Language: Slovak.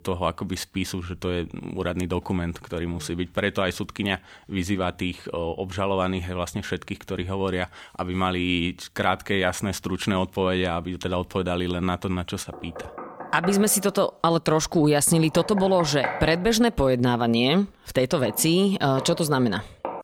toho akoby spisu, že to je úradný dokument, ktorý musí byť. Preto aj súdkynia vyzýva tých obžalovaných, aj vlastne všetkých, ktorí hovoria, aby mali krátke, jasné, stručné odpovede, aby teda odpovedali len na to, na čo sa pýta. Aby sme si toto ale trošku ujasnili, toto bolo, že predbežné pojednávanie v tejto veci, čo to znamená?